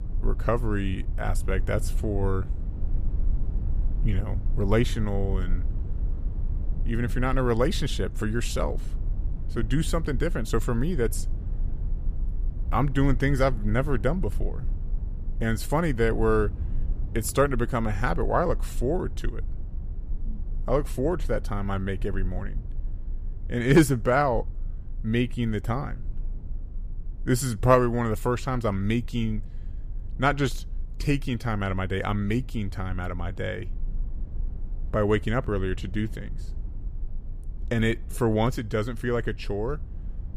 recovery aspect that's for you know relational and even if you're not in a relationship for yourself so do something different so for me that's i'm doing things i've never done before and it's funny that we're it's starting to become a habit where i look forward to it i look forward to that time i make every morning and it is about making the time this is probably one of the first times I'm making not just taking time out of my day, I'm making time out of my day by waking up earlier to do things. And it for once it doesn't feel like a chore